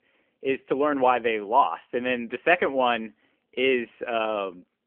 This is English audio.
is to learn why they lost, and then the second one is um,